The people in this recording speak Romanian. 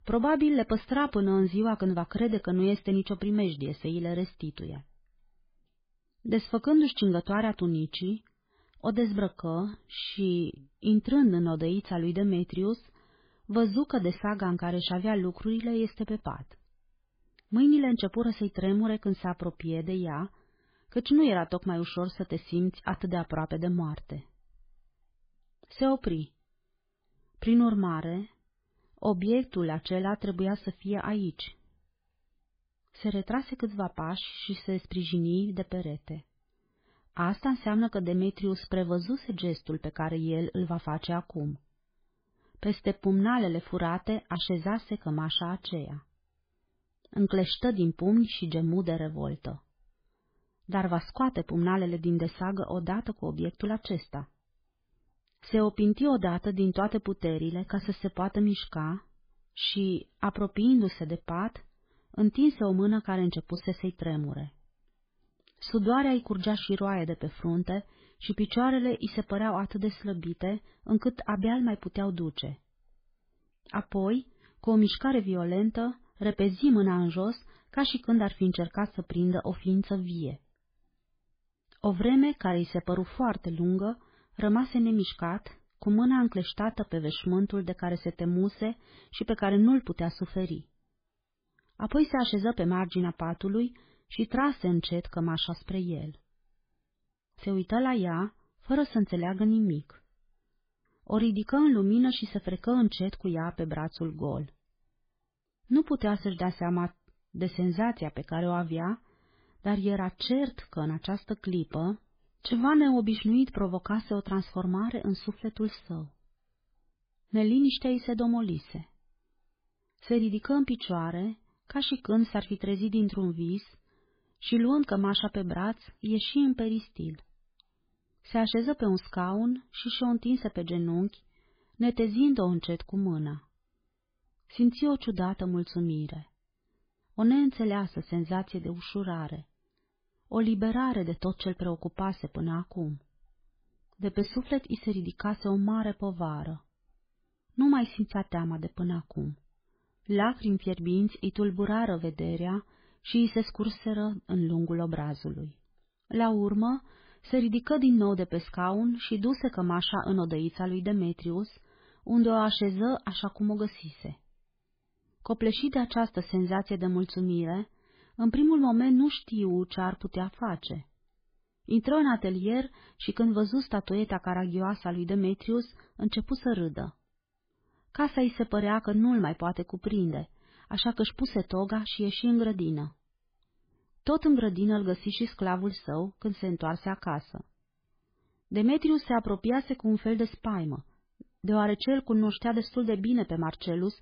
Probabil le păstra până în ziua când va crede că nu este nicio primejdie să îi le restituie. Desfăcându-și cingătoarea tunicii, o dezbrăcă și, intrând în odăița lui Demetrius, văzu că de saga în care își avea lucrurile este pe pat. Mâinile începură să-i tremure când se apropie de ea, Căci nu era tocmai ușor să te simți atât de aproape de moarte. Se opri. Prin urmare, obiectul acela trebuia să fie aici. Se retrase câțiva pași și se sprijini de perete. Asta înseamnă că Demetrius prevăzuse gestul pe care el îl va face acum. Peste pumnalele furate așezase cămașa aceea. Încleștă din pumni și gemu de revoltă dar va scoate pumnalele din desagă odată cu obiectul acesta. Se opinti odată din toate puterile ca să se poată mișca și, apropiindu-se de pat, întinse o mână care începuse să-i tremure. Sudoarea îi curgea și roaie de pe frunte și picioarele îi se păreau atât de slăbite încât abia îl mai puteau duce. Apoi, cu o mișcare violentă, repezi mâna în jos ca și când ar fi încercat să prindă o ființă vie. O vreme care îi se păru foarte lungă, rămase nemișcat, cu mâna încleștată pe veșmântul de care se temuse și pe care nu-l putea suferi. Apoi se așeză pe marginea patului și trase încet cămașa spre el. Se uită la ea, fără să înțeleagă nimic. O ridică în lumină și se frecă încet cu ea pe brațul gol. Nu putea să-și dea seama de senzația pe care o avea, dar era cert că în această clipă ceva neobișnuit provocase o transformare în sufletul său. Neliniștea îi se domolise. Se ridică în picioare, ca și când s-ar fi trezit dintr-un vis și luând cămașa pe braț, ieși în peristil. Se așeză pe un scaun și și-o întinse pe genunchi, netezind-o încet cu mâna. Simți o ciudată mulțumire, o neînțeleasă senzație de ușurare, o liberare de tot ce-l preocupase până acum. De pe suflet îi se ridicase o mare povară. Nu mai simțea teama de până acum. Lacrimi fierbinți îi tulburară vederea și îi se scurseră în lungul obrazului. La urmă, se ridică din nou de pe scaun și duse cămașa în odăița lui Demetrius, unde o așeză așa cum o găsise. Copleșit de această senzație de mulțumire, în primul moment nu știu ce ar putea face. Intră în atelier și când văzu statueta caragioasă a lui Demetrius, începu să râdă. Casa îi se părea că nu-l mai poate cuprinde, așa că își puse toga și ieși în grădină. Tot în grădină îl găsi și sclavul său când se întoarse acasă. Demetrius se apropiase cu un fel de spaimă, deoarece el cunoștea destul de bine pe Marcelus